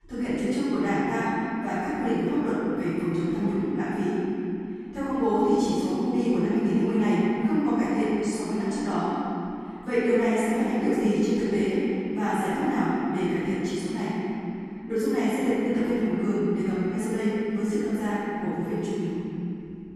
thực hiện chủ trương của đảng ta và các quy định của pháp luật về phòng chống tham nhũng, lãng phí. Theo công bố thì chỉ số Mobi của năm 2020 này không có cải thiện so với năm trước đó, Vậy điều này sẽ phản ánh điều gì trên thực tế và giải pháp nào để cải thiện chỉ số này? Nội dung này sẽ được biên tập viên Hùng Cường đề cập ngay sau đây với sự tham gia của phóng viên Trung Hiếu.